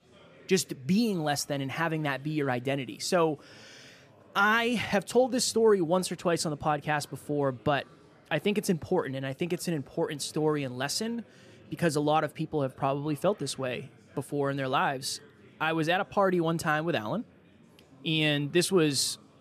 just being less than and having that be your identity. So, I have told this story once or twice on the podcast before, but I think it's important. And I think it's an important story and lesson because a lot of people have probably felt this way before in their lives. I was at a party one time with Alan, and this was